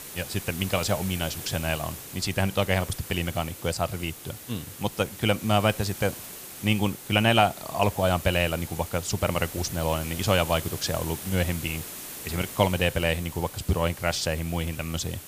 ja sitten minkälaisia ominaisuuksia näillä on. Niin siitähän nyt aika helposti pelimekaniikkoja saa riittyä. Hmm. Mutta kyllä mä väitän sitten, niin kyllä näillä alkuajan peleillä, niin kuin vaikka Super Mario 64, on, niin isoja vaikutuksia on ollut myöhempiin esimerkiksi 3D-peleihin, niin kuin vaikka Spyroihin, Crasheihin, muihin tämmöisiin,